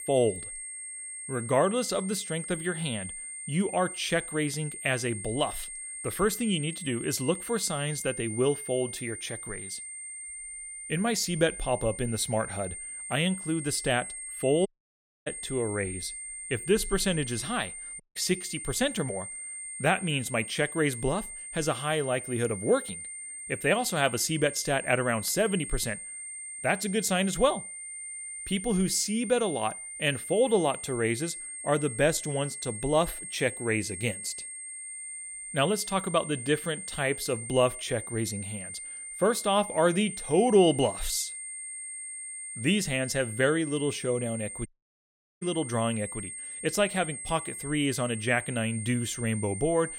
fold. Regardless of the strength of your hand, you are check raising as a bluff. The first thing you need to do is look for signs that they will fold to your check raise. In my CBET pop up in the Smart HUD, I include the stat fold CBET to a raise. If this percentage is high, like 60% or more, that means my check raise bluff has a high likelihood of working. If they also have a CBET stat at around 70%, that's a good sign as well. People who CBET a lot and fold a lot to raises are the best ones to bluff check raise against. Now let's talk about the different types of bluff check raising hands. First off, are the total bluffs. These hands have very little showdown equity little drawing equity. It's like having pocket threes on a jack and nine deuce rainbow board